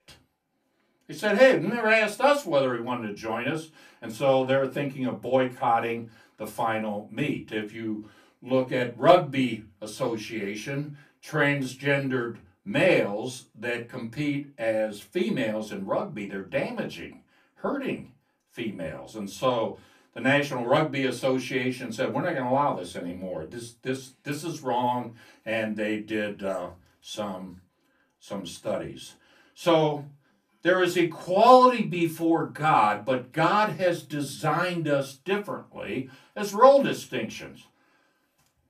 He said, "Hey, he never asked us whether he wanted to join us." And so they're thinking of boycotting the final meet. If you look at rugby association, transgendered males that compete as females in rugby, they're damaging, hurting females. And so the National Rugby Association said, "We're not going to allow this anymore. This, this, this, is wrong." And they did uh, some some studies. So. There is equality before God, but God has designed us differently as role distinctions.